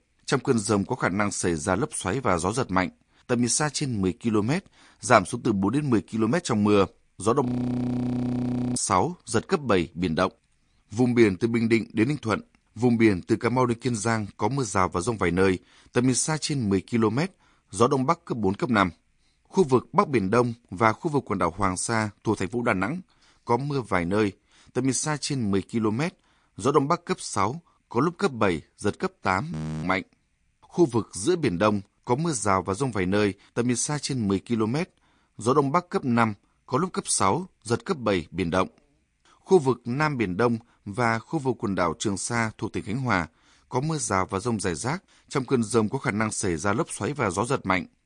Trong cơn rông có khả năng xảy ra lấp xoáy và gió giật mạnh, tầm nhìn xa trên 10 km, giảm xuống từ 4 đến 10 km trong mưa, gió đông 6, giật cấp 7, biển động vùng biển từ Bình Định đến Ninh Thuận, vùng biển từ Cà Mau đến Kiên Giang có mưa rào và rông vài nơi, tầm nhìn xa trên 10 km, gió đông bắc cấp 4 cấp 5. Khu vực Bắc Biển Đông và khu vực quần đảo Hoàng Sa thuộc thành phố Đà Nẵng có mưa vài nơi, tầm nhìn xa trên 10 km, gió đông bắc cấp 6, có lúc cấp 7, giật cấp 8 động mạnh. Khu vực giữa biển Đông có mưa rào và rông vài nơi, tầm nhìn xa trên 10 km, gió đông bắc cấp 5, có lúc cấp 6, giật cấp 7 biển động khu vực Nam Biển Đông và khu vực quần đảo Trường Sa thuộc tỉnh Khánh Hòa có mưa rào và rông rải rác, trong cơn rông có khả năng xảy ra lốc xoáy và gió giật mạnh.